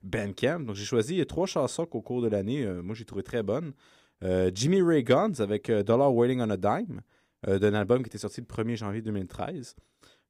Ben donc j'ai choisi trois chansons qu'au cours de l'année euh, moi j'ai trouvé très bonnes. Euh, Jimmy Ray Guns avec euh, Dollar Waiting on a dime euh, d'un album qui était sorti le 1er janvier 2013